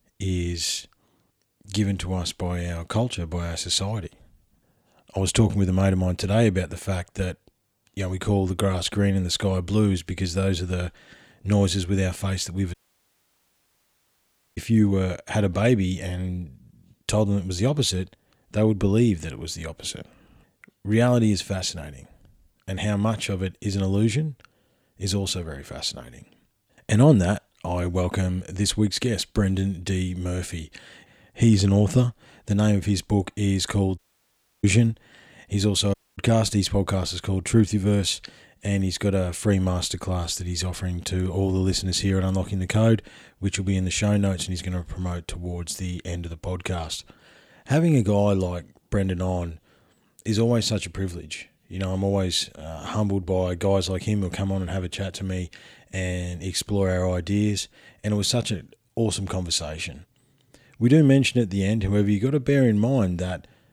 is given to us by our culture, by our society. I was talking with a mate of mine today about the fact that, you know, we call the grass green and the sky blues because those are the noises with our face that we've If you uh, had a baby and told them it was the opposite, they would believe that it was the opposite. Reality is fascinating, and how much of it is an illusion is also very fascinating. And on that, I welcome this week's guest, Brendan D. Murphy. He's an author. The name of his book is called Illusion. He's also podcast. His podcast is called Truthiverse, and he's got a free masterclass that he's offering to all the listeners here at Unlocking the Code, which will be in the show notes and he's going to promote towards the end of the podcast. Having a guy like Brendan on. Is always such a privilege. You know, I'm always uh, humbled by guys like him who come on and have a chat to me and explore our ideas. And it was such an awesome conversation. We do mention at the end, however, you got to bear in mind that